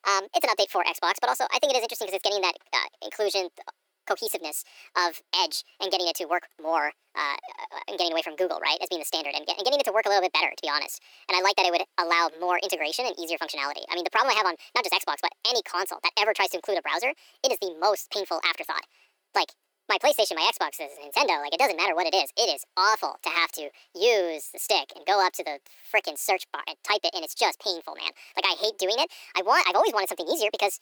Um It's an update for Xbox, but also I think it is interesting because it's getting that uh, inclusion, cohesiveness, of Edge and getting it to work more uh, uh, and getting away from Google, right, as being the standard and, get, and getting it to work a little bit better. To be honest and i like that it would allow more integration and easier functionality i mean the problem i have on not just xbox but any console that ever tries to include a browser it is the most painful afterthought like my playstation my xbox this is nintendo like it doesn't matter what it is it is awful to have to use the stick and go up to the Freaking search bar and type it, and it's just painful, man. Like I hate doing it. I want—I've always wanted something easier because,